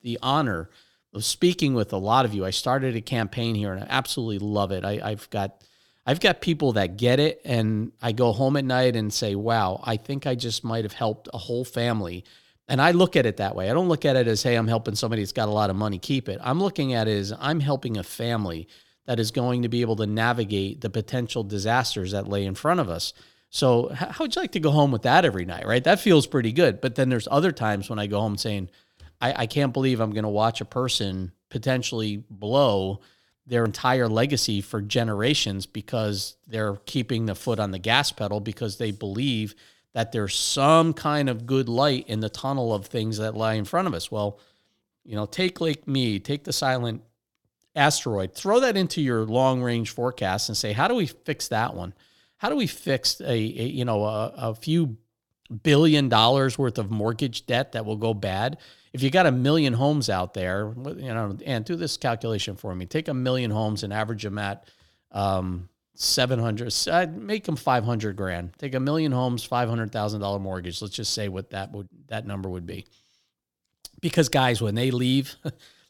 the honor of speaking with a lot of you i started a campaign here and i absolutely love it I, i've got i've got people that get it and i go home at night and say wow i think i just might have helped a whole family and I look at it that way. I don't look at it as, hey, I'm helping somebody that's got a lot of money keep it. I'm looking at it as, I'm helping a family that is going to be able to navigate the potential disasters that lay in front of us. So, how would you like to go home with that every night, right? That feels pretty good. But then there's other times when I go home saying, I, I can't believe I'm going to watch a person potentially blow their entire legacy for generations because they're keeping the foot on the gas pedal because they believe that there's some kind of good light in the tunnel of things that lie in front of us. Well, you know, take like me, take the silent asteroid, throw that into your long range forecast and say, how do we fix that one? How do we fix a, a you know, a, a few billion dollars worth of mortgage debt that will go bad? If you got a million homes out there, you know, and do this calculation for me, take a million homes and average them at, um, Seven hundred. Make them five hundred grand. Take a million homes, five hundred thousand dollar mortgage. Let's just say what that would that number would be. Because guys, when they leave,